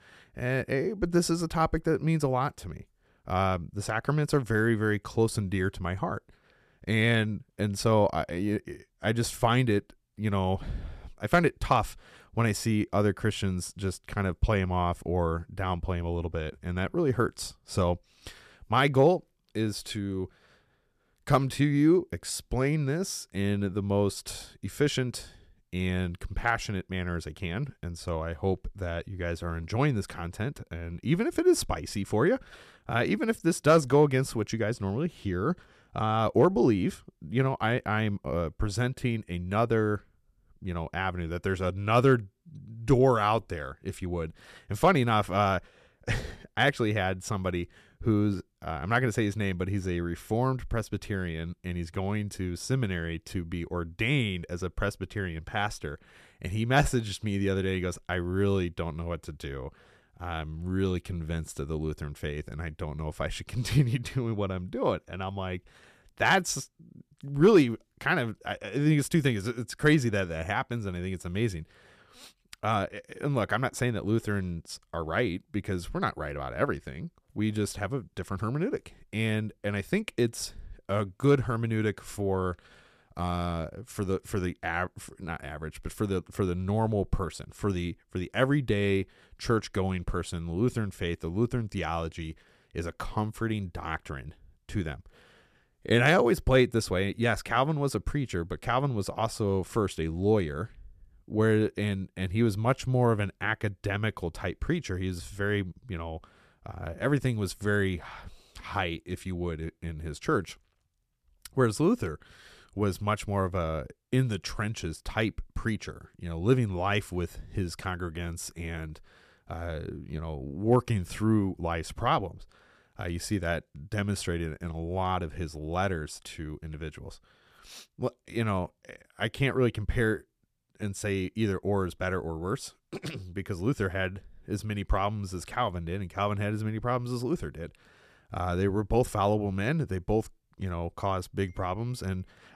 uh, but this is a topic that means a lot to me. Um, the sacraments are very, very close and dear to my heart. And, and so I, I just find it, you know, i find it tough when i see other christians just kind of play him off or downplay him a little bit and that really hurts so my goal is to come to you explain this in the most efficient and compassionate manner as i can and so i hope that you guys are enjoying this content and even if it is spicy for you uh, even if this does go against what you guys normally hear uh, or believe you know I, i'm uh, presenting another you know, avenue that there's another door out there, if you would. And funny enough, uh, I actually had somebody who's, uh, I'm not going to say his name, but he's a Reformed Presbyterian and he's going to seminary to be ordained as a Presbyterian pastor. And he messaged me the other day. He goes, I really don't know what to do. I'm really convinced of the Lutheran faith and I don't know if I should continue doing what I'm doing. And I'm like, that's really. Kind of, I think it's two things. It's crazy that that happens, and I think it's amazing. Uh, And look, I'm not saying that Lutherans are right because we're not right about everything. We just have a different hermeneutic, and and I think it's a good hermeneutic for, uh, for the for the not average, but for the for the normal person, for the for the everyday church going person. The Lutheran faith, the Lutheran theology, is a comforting doctrine to them. And I always play it this way. Yes, Calvin was a preacher, but Calvin was also first a lawyer, where, and, and he was much more of an academical type preacher. He was very, you know, uh, everything was very high, if you would, in his church, whereas Luther was much more of a in-the-trenches type preacher, you know, living life with his congregants and, uh, you know, working through life's problems. Uh, you see that demonstrated in a lot of his letters to individuals. Well, you know, I can't really compare and say either or is better or worse because Luther had as many problems as Calvin did, and Calvin had as many problems as Luther did. Uh, they were both fallible men. They both, you know, caused big problems. And